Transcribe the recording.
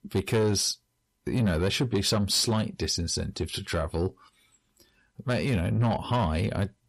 because you know there should be some slight disincentive to travel, but you know, not high, I,